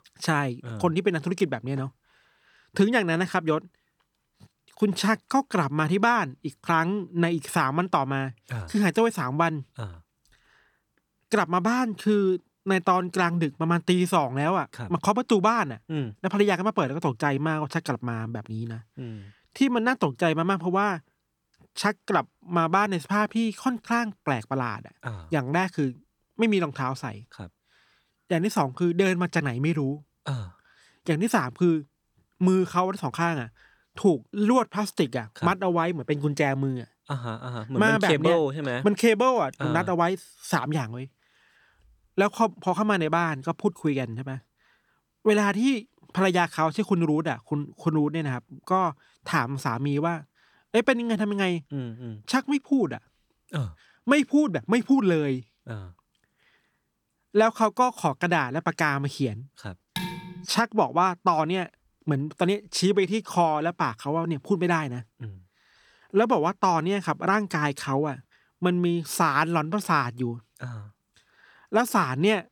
ะใช่คนที่เป็นนักธุรกิจแบบนี้เนาะถึงอย่างนั้นนะครับยศคุณชักก็กลับมาที่บ้านอีกครั้งในอีกสามวันต่อมา,อาคือหายเจ้ไว้สามวันกลับมาบ้านคือในตอนกลางดึกประมาณตีสองแล้วอะ่ะมาเคาะประตูบ้านอะ่ะและภรรยาก็มาเปิดแล้วก็ตกใจมากก็ชักกลับมาแบบนี้นะอืที่มันน่าตกใจมากๆเพราะว่าชักกลับมาบ้านในสภาพพี่ค่อนข้างแปลกประหลาดอะ่ะอ,อย่างแรกคือไม่มีรองเท้าใส่ครอย่างที่สองคือเดินมาจากไหนไม่รู้เออย่างที่สามคือมือเขาทั้งสองข้างอะ่ะถูกลวดพลาสติกอะ่ะมัดเอาไว้เหมือนเป็นกุญแจมืออ่าฮะอ่าฮะเหมือนเปคเบิลใช่ไหมมันเคเบิลอ่ะมันนัดเอาไว้สามอย่างไวแล้วพอเข้ามาในบ้านก็พูดคุยกันใช่ไหมเวลาที่ภรรยาเขาที่คุณรู้อ่ะคุณคุณรู้เนี่ยนะครับก็ถามสามีว่าเอ้เป็นยังไงทํายังไงอืชักไม่พูดอ่ะเออไม่พูดแบบไม่พูดเลยเออแล้วเขาก็ขอกระดาษและปากามาเขียนครับชักบอกว่าตอนเนี่ยเหมือนตอนนี้ชี้ไปที่คอและปากเขาว่าเนี่ยพูดไม่ได้นะอืแล้วบอกว่าตอนเนี้ยครับร่างกายเขาอ่ะมันมีสารหลอนประสาทอยู่แล้วสารเนี่ย